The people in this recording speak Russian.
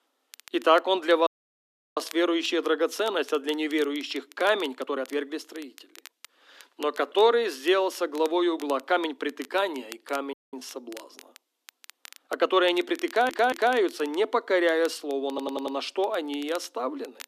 «Итак он для вас верующая драгоценность, а для неверующих камень, который отвергли строители, но который сделался главой угла, камень притыкания и камень соблазна, о а которой они притыкаются, не покоряя слово, на что они и оставлены.